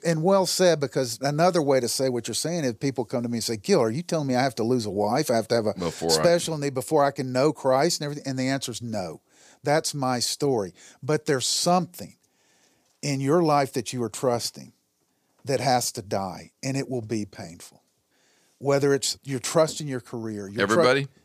And well said. Because another way to say what you're saying is, people come to me and say, "Gil, are you telling me I have to lose a wife? I have to have a special need before I can know Christ?" And everything. And the answer is no. That's my story, but there's something in your life that you are trusting that has to die, and it will be painful. Whether it's your trust in your career, your everybody,